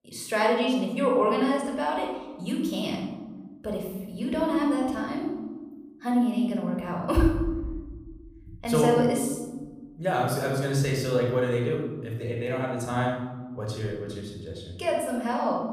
strategies and if you're organized about it, you can. But if you don't have that time, honey, it ain't going to work out. and so, so it's. Yeah, I was, I was going to say, so like, what do they do if they, if they don't have the time? What's your what's your suggestion? Get some help.